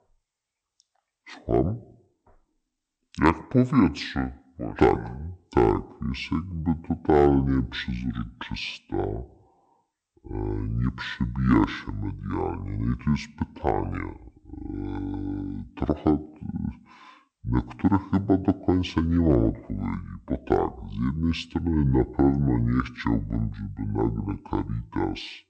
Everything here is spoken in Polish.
Słucham? Jak powietrze, właśnie. Tak, nie? tak. Jest jakby totalnie przezroczysta, nie przebija się medialnie. No i to jest pytanie, trochę, na które chyba do końca nie mam odpowiedzi. Bo tak, z jednej strony na pewno nie chciałbym, żeby nagle Caritas